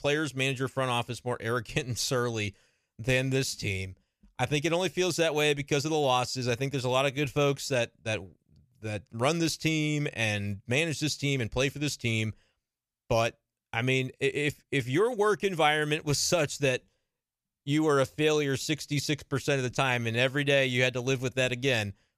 manager front office more arrogant and surly than this team i think it only feels that way because of the losses i think there's a lot of good folks that that that run this team and manage this team and play for this team but i mean if if your work environment was such that you were a failure 66% of the time and every day you had to live with that again